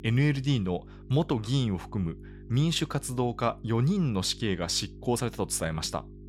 NLD の元議員を含む民主活動家4人の死刑が執行されたと伝えました